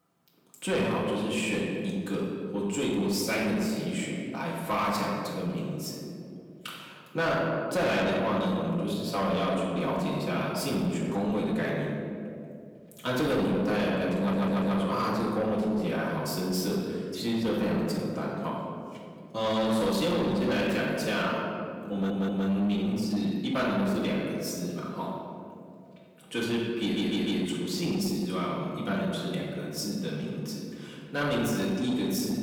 ，最好就是选一个或最多三个期许来发想这个名字。那再来的话呢，我们就是稍微要去了解一下姓名学工位的概念。那这个你大家也不要听到说啊，这个工位听起来好深涩，其实这个非常简单哈。呃，首先我们先来讲一下，我们名字一般人都是两个字嘛，哈。就是撇除姓氏之外，我们一般人就是两个字的名字。那名字的第一个字